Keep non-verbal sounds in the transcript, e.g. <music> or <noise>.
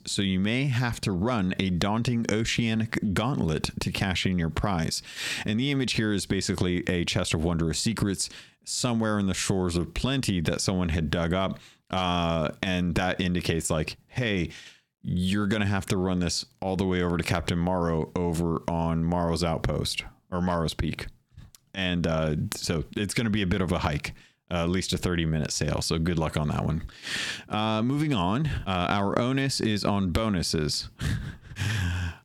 so you may have to run a daunting oceanic gauntlet to cash in your prize. And the image here is basically a Chest of Wondrous Secrets somewhere in the Shores of Plenty that someone had dug up, uh, and that indicates like, hey, you're going to have to run this all the way over to Captain Morrow over on Morrow's Outpost or Morrow's Peak. And uh, so it's going to be a bit of a hike, uh, at least a 30 minute sail. So good luck on that one. Uh, moving on, uh, our onus is on bonuses. <laughs>